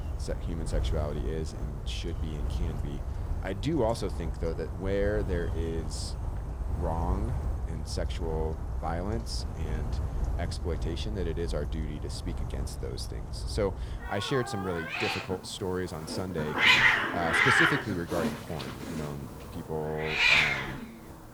human sexuality is and should be and can be. I do also think, though, that where there is wrong and sexual violence and exploitation, that it is our duty to speak against those things. So I shared some really difficult stories on Sunday, uh, specifically regarding porn. You know, people.